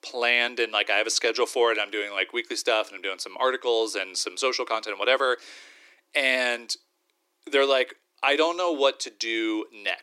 planned and like I have a schedule for it. I'm doing like weekly stuff and I'm doing some articles and some social content and whatever. And they're like I don't know what to do